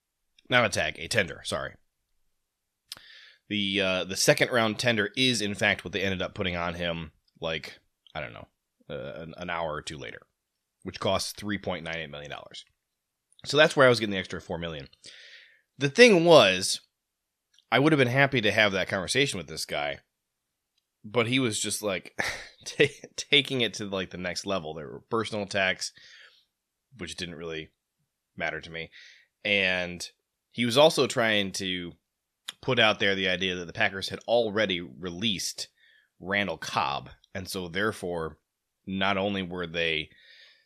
Not a tag, a tender, sorry. The, uh, the second round tender is, in fact, what they ended up putting on him like, I don't know, uh, an hour or two later, which costs $3.98 million. So that's where I was getting the extra 4 million. The thing was, I would have been happy to have that conversation with this guy, but he was just like t- taking it to like the next level, there were personal attacks, which didn't really matter to me. And he was also trying to put out there the idea that the Packers had already released Randall Cobb, and so therefore not only were they